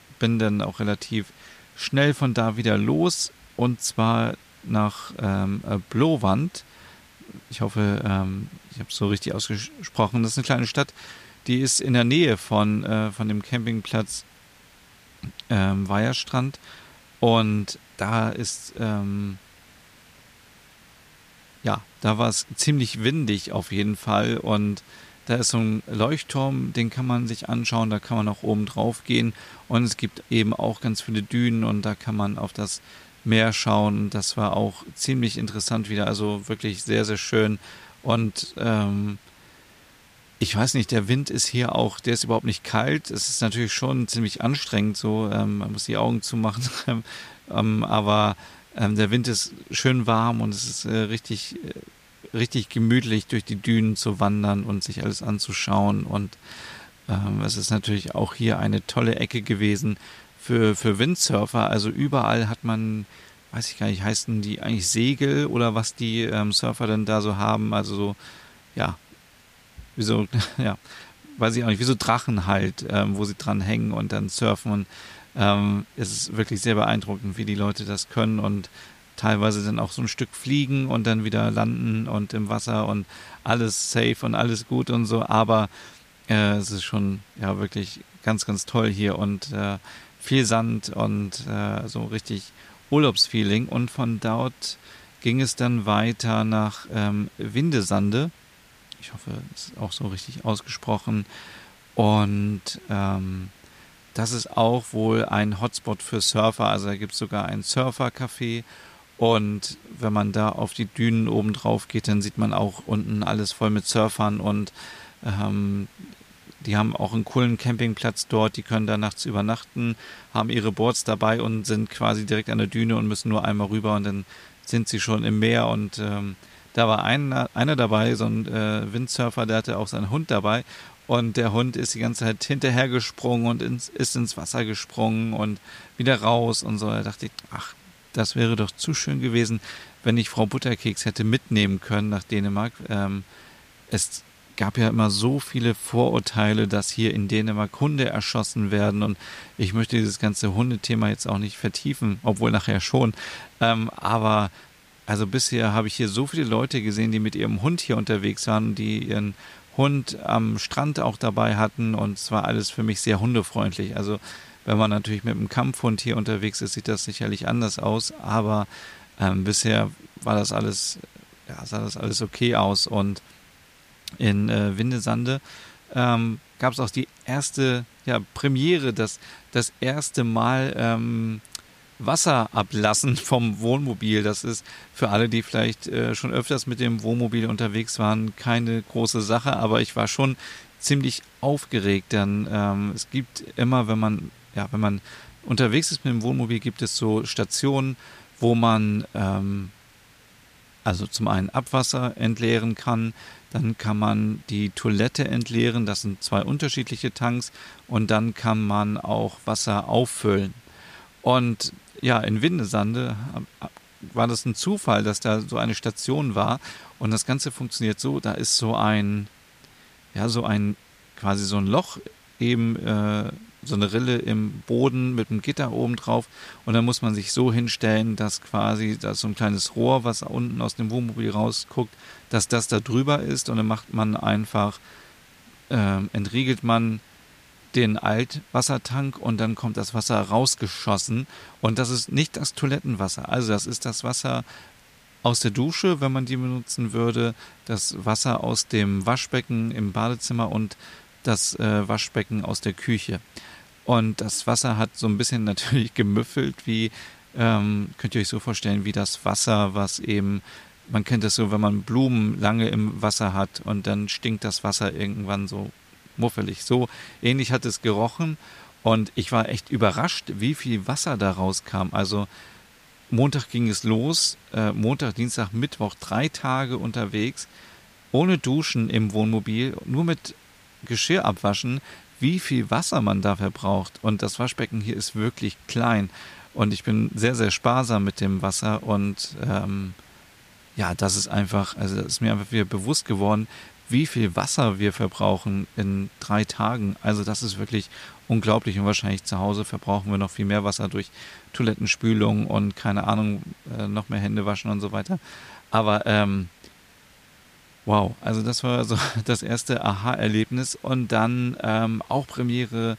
bin dann auch relativ schnell von da wieder los und zwar nach ähm, Blowand. Ich hoffe, ähm, ich habe es so richtig ausgesprochen. Ausges- das ist eine kleine Stadt, die ist in der Nähe von äh, von dem Campingplatz ähm, Weierstrand und da ist ähm, ja da war es ziemlich windig auf jeden Fall und da ist so ein Leuchtturm, den kann man sich anschauen, da kann man auch oben drauf gehen. Und es gibt eben auch ganz viele Dünen und da kann man auf das Meer schauen. Das war auch ziemlich interessant wieder, also wirklich sehr, sehr schön. Und ähm, ich weiß nicht, der Wind ist hier auch, der ist überhaupt nicht kalt. Es ist natürlich schon ziemlich anstrengend so, ähm, man muss die Augen zumachen. ähm, aber ähm, der Wind ist schön warm und es ist äh, richtig... Äh, Richtig gemütlich, durch die Dünen zu wandern und sich alles anzuschauen. Und es ähm, ist natürlich auch hier eine tolle Ecke gewesen für, für Windsurfer. Also überall hat man, weiß ich gar nicht, heißen die eigentlich Segel oder was die ähm, Surfer denn da so haben? Also ja, wie so, ja, wieso ja, weiß ich auch nicht, wie so Drachen halt, ähm, wo sie dran hängen und dann surfen. Und ähm, es ist wirklich sehr beeindruckend, wie die Leute das können und Teilweise dann auch so ein Stück fliegen und dann wieder landen und im Wasser und alles safe und alles gut und so. Aber äh, es ist schon ja wirklich ganz, ganz toll hier und äh, viel Sand und äh, so richtig Urlaubsfeeling. Und von dort ging es dann weiter nach ähm, Windesande. Ich hoffe, es ist auch so richtig ausgesprochen. Und ähm, das ist auch wohl ein Hotspot für Surfer. Also da gibt es sogar ein Surfercafé. Und wenn man da auf die Dünen oben drauf geht, dann sieht man auch unten alles voll mit Surfern und ähm, die haben auch einen coolen Campingplatz dort, die können da nachts übernachten, haben ihre Boards dabei und sind quasi direkt an der Düne und müssen nur einmal rüber und dann sind sie schon im Meer. Und ähm, da war ein, einer dabei, so ein äh, Windsurfer, der hatte auch seinen Hund dabei und der Hund ist die ganze Zeit hinterhergesprungen und ins, ist ins Wasser gesprungen und wieder raus und so. Da dachte ich, ach. Das wäre doch zu schön gewesen, wenn ich Frau Butterkeks hätte mitnehmen können nach Dänemark. Ähm, es gab ja immer so viele Vorurteile, dass hier in Dänemark Hunde erschossen werden und ich möchte dieses ganze Hundethema jetzt auch nicht vertiefen, obwohl nachher schon. Ähm, aber also bisher habe ich hier so viele Leute gesehen, die mit ihrem Hund hier unterwegs waren, die ihren Hund am Strand auch dabei hatten. Und zwar alles für mich sehr hundefreundlich. Also wenn man natürlich mit einem Kampfhund hier unterwegs ist, sieht das sicherlich anders aus. Aber ähm, bisher war das alles, ja, sah das alles okay aus. Und in äh, Windesande ähm, gab es auch die erste, ja, Premiere, dass das erste Mal, ähm, Wasser ablassen vom Wohnmobil, das ist für alle, die vielleicht äh, schon öfters mit dem Wohnmobil unterwegs waren, keine große Sache. Aber ich war schon ziemlich aufgeregt, denn ähm, es gibt immer, wenn man ja wenn man unterwegs ist mit dem Wohnmobil, gibt es so Stationen, wo man ähm, also zum einen Abwasser entleeren kann, dann kann man die Toilette entleeren, das sind zwei unterschiedliche Tanks, und dann kann man auch Wasser auffüllen und ja in Windesande war das ein Zufall dass da so eine Station war und das ganze funktioniert so da ist so ein ja so ein quasi so ein Loch eben äh, so eine Rille im Boden mit einem Gitter oben drauf und dann muss man sich so hinstellen dass quasi da so ein kleines Rohr was unten aus dem Wohnmobil rausguckt dass das da drüber ist und dann macht man einfach äh, entriegelt man den Altwassertank und dann kommt das Wasser rausgeschossen. Und das ist nicht das Toilettenwasser. Also das ist das Wasser aus der Dusche, wenn man die benutzen würde, das Wasser aus dem Waschbecken im Badezimmer und das äh, Waschbecken aus der Küche. Und das Wasser hat so ein bisschen natürlich gemüffelt, wie, ähm, könnt ihr euch so vorstellen, wie das Wasser, was eben, man kennt das so, wenn man Blumen lange im Wasser hat und dann stinkt das Wasser irgendwann so. Muffelig. So ähnlich hat es gerochen und ich war echt überrascht, wie viel Wasser daraus kam. Also Montag ging es los, Montag, Dienstag, Mittwoch drei Tage unterwegs, ohne Duschen im Wohnmobil, nur mit Geschirr abwaschen, wie viel Wasser man da verbraucht. Und das Waschbecken hier ist wirklich klein und ich bin sehr, sehr sparsam mit dem Wasser und ähm, ja, das ist einfach, also das ist mir einfach wieder bewusst geworden, wie viel Wasser wir verbrauchen in drei Tagen. Also, das ist wirklich unglaublich. Und wahrscheinlich zu Hause verbrauchen wir noch viel mehr Wasser durch Toilettenspülung und keine Ahnung, noch mehr Hände waschen und so weiter. Aber ähm, wow, also, das war so das erste Aha-Erlebnis. Und dann ähm, auch Premiere